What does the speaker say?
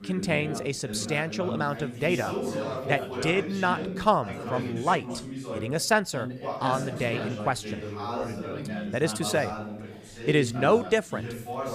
contains a substantial amount of data that did not come from light hitting a sensor on the day in question. That is to say, it is no different.